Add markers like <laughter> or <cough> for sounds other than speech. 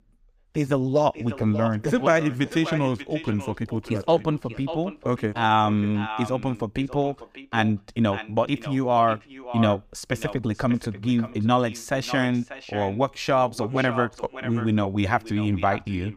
we. There's a lot we can learn. Is <laughs> <by laughs> it invitation or is open for people? to... It's happen. open for people. Okay. Um, it's open for people and you know but if you are you know specifically coming to give a knowledge session or workshops or mm-hmm. whatever, we, we know we have to invite you